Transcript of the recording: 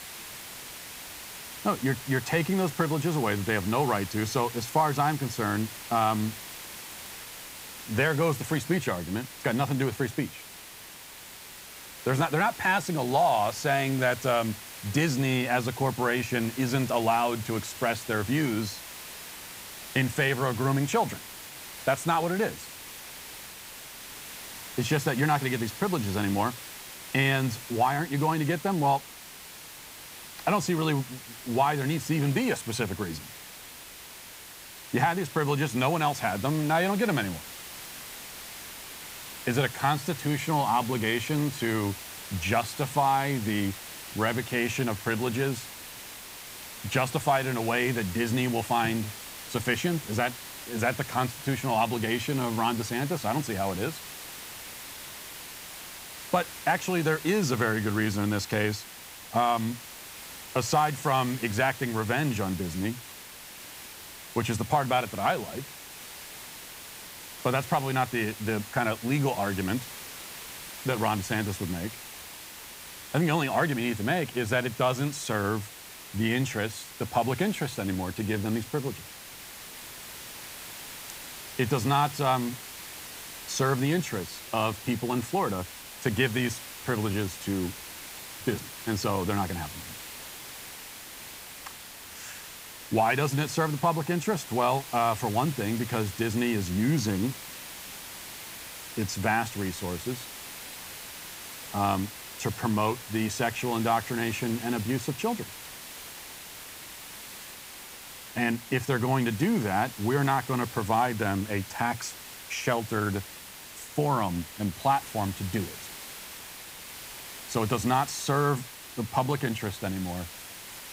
No, you're, you're taking those privileges away that they have no right to. So, as far as I'm concerned, um, there goes the free speech argument. It's got nothing to do with free speech. Not, they're not passing a law saying that um, Disney as a corporation isn't allowed to express their views in favor of grooming children. That's not what it is. It's just that you're not going to get these privileges anymore. And why aren't you going to get them? Well, I don't see really why there needs to even be a specific reason. You had these privileges, no one else had them, now you don't get them anymore. Is it a constitutional obligation to justify the revocation of privileges, justified in a way that Disney will find sufficient? Is that, is that the constitutional obligation of Ron DeSantis? I don't see how it is. But actually, there is a very good reason in this case, um, aside from exacting revenge on Disney, which is the part about it that I like. But that's probably not the, the kind of legal argument that Ron DeSantis would make. I think the only argument you need to make is that it doesn't serve the interests, the public interest anymore, to give them these privileges. It does not um, serve the interests of people in Florida to give these privileges to Disney, and so they're not going to have them anymore. Why doesn't it serve the public interest? Well, uh, for one thing, because Disney is using its vast resources um, to promote the sexual indoctrination and abuse of children. And if they're going to do that, we're not going to provide them a tax sheltered forum and platform to do it. So it does not serve the public interest anymore